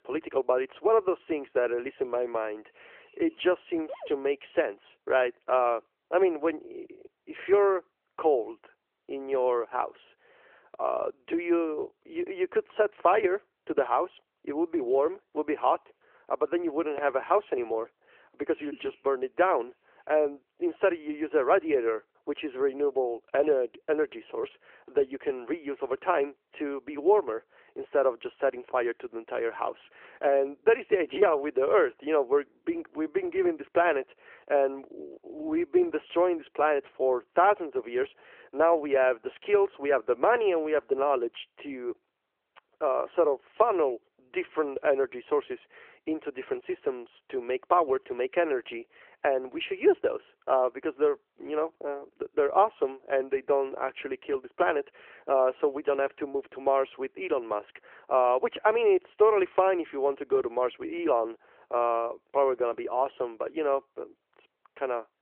political, but it's one of those things that, at least in my mind, it just seems to make sense, right? Uh, I mean, when if you're cold in your house, uh, do you, you you could set fire to the house? It would be warm, it would be hot, uh, but then you wouldn't have a house anymore because you'd just burn it down. And instead you use a radiator, which is a renewable ener- energy source that you can reuse over time to be warmer instead of just setting fire to the entire house. And that is the idea with the Earth. You know, we're being, we've been given this planet and we've been destroying this planet for thousands of years. Now we have the skills, we have the money, and we have the knowledge to... Uh, sort of funnel different energy sources into different systems to make power to make energy, and we should use those uh, because they're you know uh, they're awesome and they don't actually kill this planet, uh, so we don't have to move to Mars with Elon Musk. Uh, which I mean, it's totally fine if you want to go to Mars with Elon. Uh, probably gonna be awesome, but you know it's kind of